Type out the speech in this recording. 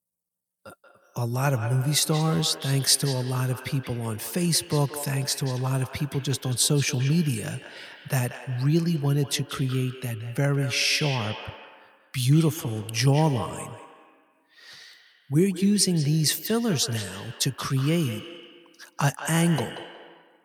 a lot of movie stars thanks to a lot of people on Facebook thanks to a lot of people just on social media that really wanted to create that very sharp beautiful jawline we're using these fillers now to create An angle